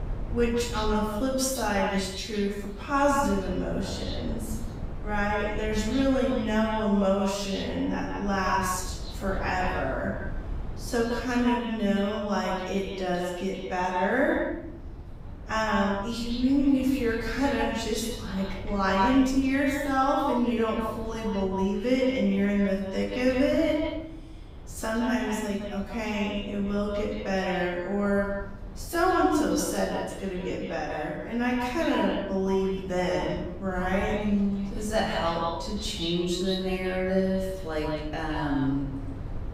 Which, on the flip side, is true for positive emotions, right? There's really no emotion that lasts forever. So, kind of know like it does get better. Um, even if you're kind of just like lying to yourself and you don't fully believe it and you're in the thick of it, sometimes like, okay, it will get better or so and so said it's going to get better. And I kind of believe them, right? Mm-hmm. Does it help to change the narrative? Like, um,